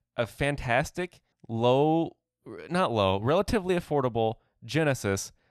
a fantastic low not low relatively affordable genesis